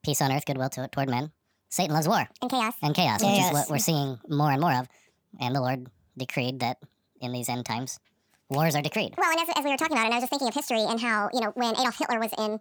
peace on earth, goodwill to, toward men. Satan loves war. And chaos. And chaos, chaos. Which is what we're seeing more and more of. And the Lord decreed that in these end times, wars are decreed. Well, and as, as we were talking about, and I was just thinking of history and how, you know, when Adolf Hitler was in